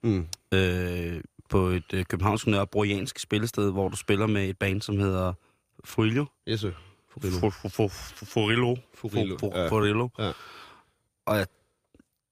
øh, på et københavnsk uh, Københavns spillested, hvor du spiller med et band, som hedder Frillo. Yes, sir. For frillo. Fr- fr- fr- fr- fr- frillo. Frillo.